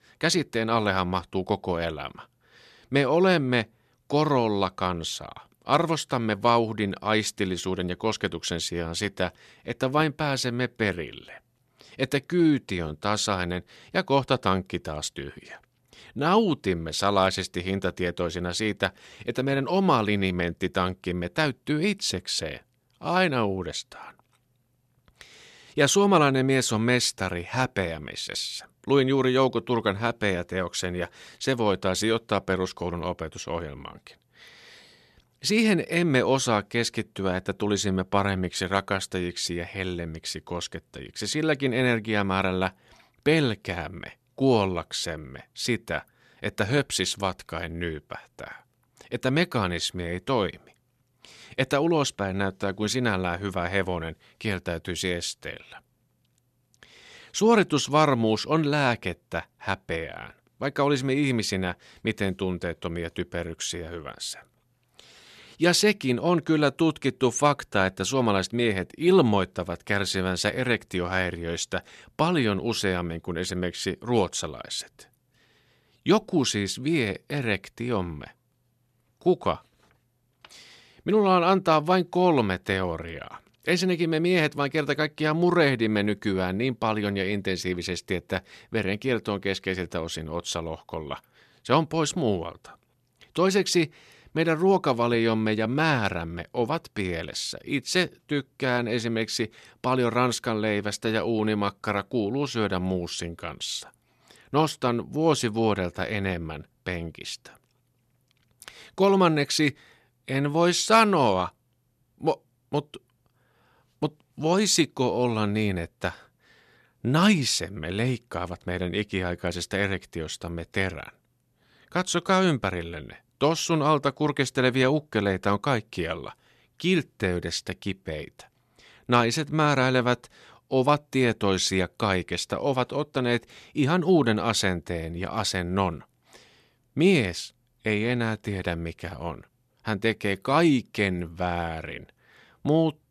Käsitteen allehan mahtuu koko elämä. Me olemme korolla kansaa. Arvostamme vauhdin, aistillisuuden ja kosketuksen sijaan sitä, että vain pääsemme perille. Että kyyti on tasainen ja kohta tankki taas tyhjä. Nautimme salaisesti hintatietoisina siitä, että meidän oma linimenttitankkimme täyttyy itsekseen aina uudestaan. Ja suomalainen mies on mestari häpeämisessä. Luin juuri Jouko Turkan häpeäteoksen ja se voitaisiin ottaa peruskoulun opetusohjelmaankin. Siihen emme osaa keskittyä, että tulisimme paremmiksi rakastajiksi ja hellemmiksi koskettajiksi. Silläkin energiamäärällä pelkäämme kuollaksemme sitä, että höpsis vatkain nyypähtää, että mekanismi ei toimi, että ulospäin näyttää kuin sinällään hyvä hevonen kieltäytyisi esteellä. Suoritusvarmuus on lääkettä häpeään, vaikka olisimme ihmisinä miten tunteettomia typeryksiä hyvänsä. Ja sekin on kyllä tutkittu fakta, että suomalaiset miehet ilmoittavat kärsivänsä erektiohäiriöistä paljon useammin kuin esimerkiksi ruotsalaiset. Joku siis vie erektiomme. Kuka? Minulla on antaa vain kolme teoriaa. Ensinnäkin me miehet vain kerta kaikkiaan murehdimme nykyään niin paljon ja intensiivisesti, että verenkierto on keskeiseltä osin otsalohkolla. Se on pois muualta. Toiseksi, meidän ruokavaliomme ja määrämme ovat pielessä. Itse tykkään esimerkiksi paljon ranskan leivästä ja uunimakkara kuuluu syödä muussin kanssa. Nostan vuosi vuodelta enemmän penkistä. Kolmanneksi, en voi sanoa, mutta mut, voisiko olla niin, että naisemme leikkaavat meidän ikiaikaisesta erektiostamme terän? Katsokaa ympärillenne. Tossun alta kurkistelevia ukkeleita on kaikkialla, kiltteydestä kipeitä. Naiset määräilevät, ovat tietoisia kaikesta, ovat ottaneet ihan uuden asenteen ja asennon. Mies ei enää tiedä mikä on. Hän tekee kaiken väärin,